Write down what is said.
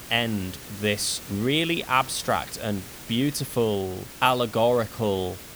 end this really abstract and beautiful allegorical